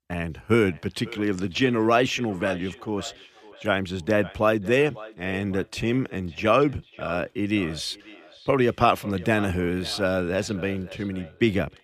and heard particularly of the generational value of course james's dad played there and uh, Tim and Job, uh, it is. Probably apart from the Danaher's, uh, there hasn't been too many bigger